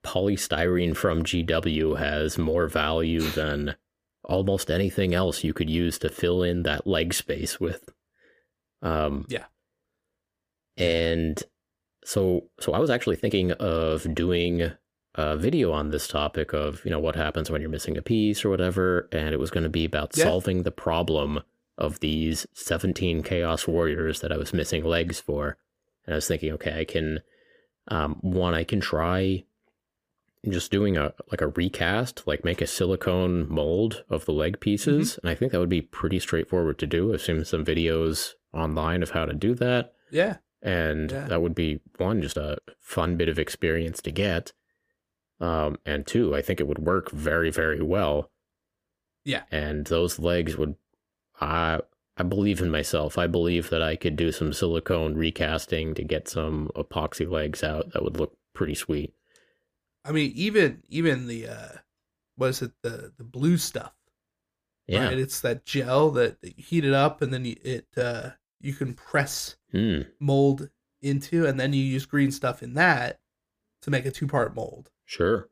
polystyrene from GW has more value than almost anything else you could use to fill in that leg space with. Um yeah. And so so I was actually thinking of doing a video on this topic of you know what happens when you're missing a piece or whatever, and it was going to be about yeah. solving the problem of these 17 chaos warriors that I was missing legs for, and I was thinking, okay, I can um, one, I can try just doing a like a recast, like make a silicone mold of the leg pieces, mm-hmm. and I think that would be pretty straightforward to do. I've seen some videos online of how to do that, yeah, and yeah. that would be one just a fun bit of experience to get. Um, and two i think it would work very very well yeah and those legs would i i believe in myself i believe that i could do some silicone recasting to get some epoxy legs out that would look pretty sweet i mean even even the uh what is it the, the blue stuff yeah right? it's that gel that, that you heat it up and then you, it uh you can press mm. mold into and then you use green stuff in that to make a two-part mold sure